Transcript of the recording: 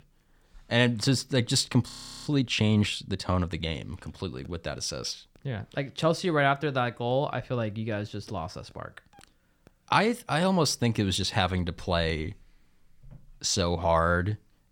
and it just like just completely changed the tone of the game completely with that assist. Yeah, like Chelsea right after that goal, I feel like you guys just lost that spark. I th- I almost think it was just having to play so hard.